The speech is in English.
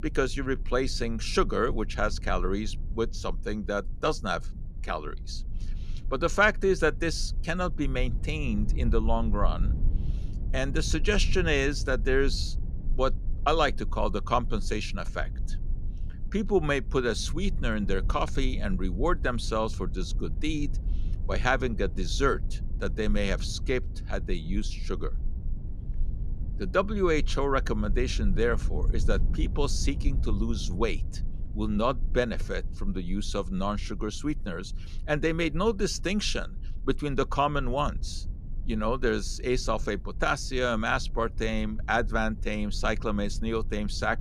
because you're replacing sugar, which has calories, with something that doesn't have calories. But the fact is that this cannot be maintained in the long run. And the suggestion is that there's what I like to call the compensation effect. People may put a sweetener in their coffee and reward themselves for this good deed by having a dessert that they may have skipped had they used sugar. The WHO recommendation, therefore, is that people seeking to lose weight will not benefit from the use of non-sugar sweeteners. And they made no distinction between the common ones. You know, there's Asulfate Potassium, Aspartame, Advantame, Cyclamase, Neotame,